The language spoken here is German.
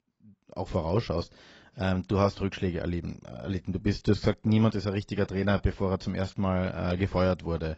auch vorausschaust, ähm, du hast Rückschläge erleben, Erlitten. Du, bist, du hast gesagt, niemand ist ein richtiger Trainer, bevor er zum ersten Mal äh, gefeuert wurde.